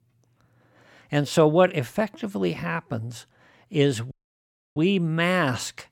And so, what effectively happens is we mask